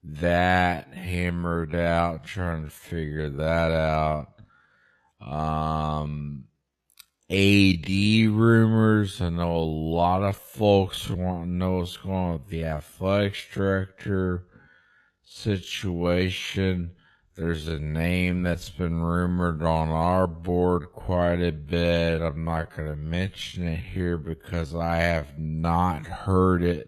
that hammered out, trying to figure that out. Um, AD rumors. I know a lot of folks want to know what's going on with the athletics director situation. There's a name that's been rumored on our board quite a bit. I'm not going to mention it here because I have not heard